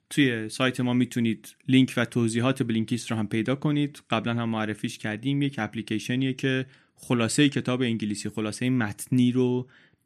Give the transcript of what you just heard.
توی سایت ما میتونید لینک و توضیحات بلینکیست رو هم پیدا کنید قبلا هم معرفیش کردیم یک اپلیکیشنیه که خلاصه کتاب انگلیسی خلاصه متنی رو